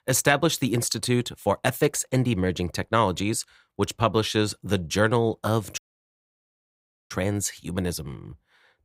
established the Institute for Ethics and Emerging Technologies, which publishes the Journal of Transhumanism.